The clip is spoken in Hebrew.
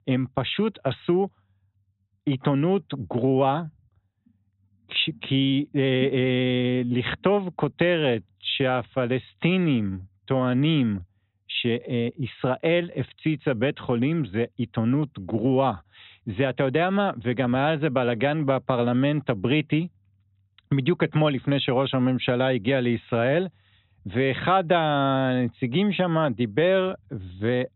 פשוט עשו עיתונות גרועה, כי אה, אה, לכתוב כותרת שהפלסטינים טוענים שישראל הפציצה בית חולים זה עיתונות גרועה. זה אתה יודע מה, וגם היה על זה בלאגן בפרלמנט הבריטי, בדיוק אתמול לפני שראש הממשלה הגיע לישראל, ואחד הנציגים שם דיבר